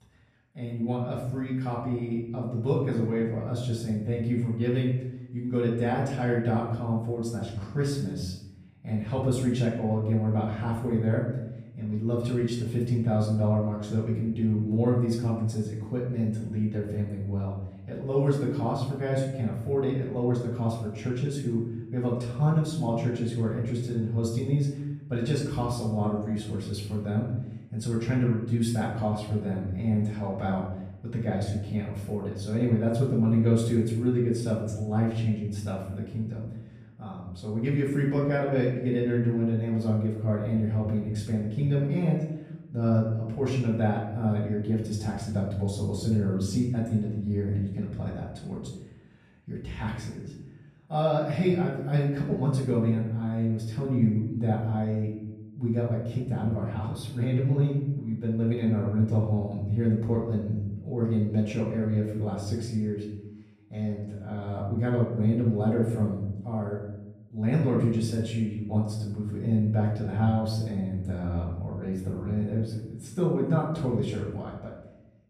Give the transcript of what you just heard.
and you want a free copy of the book as a way of us just saying thank you for giving you can go to dadtire.com forward slash christmas and help us reach that goal. Again, we're about halfway there. And we'd love to reach the $15,000 mark so that we can do more of these conferences, equip men to lead their family well. It lowers the cost for guys who can't afford it. It lowers the cost for churches who we have a ton of small churches who are interested in hosting these, but it just costs a lot of resources for them. And so we're trying to reduce that cost for them and help out with the guys who can't afford it. So, anyway, that's what the money goes to. It's really good stuff, it's life changing stuff for the kingdom. Um, so we give you a free book out of it. You get entered to win an Amazon gift card, and you're helping expand the kingdom. And the a portion of that uh, your gift is tax deductible. So we'll send you a receipt at the end of the year, and you can apply that towards your taxes. Uh, Hey, I've, I, a couple months ago, man, I was telling you that I we got like kicked out of our house randomly. We've been living in our rental home here in the Portland, Oregon metro area for the last six years, and uh, we got a random letter from. Our landlord, who just said she wants to move in back to the house and um or raise the rent, it was still we are not totally sure why, but